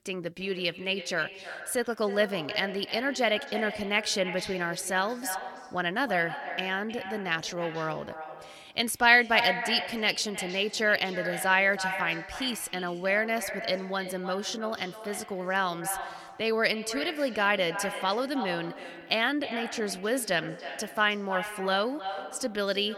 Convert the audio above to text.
the beauty of nature, cyclical living, and the energetic interconnection between ourselves, one another, and the natural world. Inspired by a deep connection to nature and a desire to find peace and awareness within one's emotional and physical realms, they were intuitively guided to follow the moon and nature's wisdom to find more flow, stability,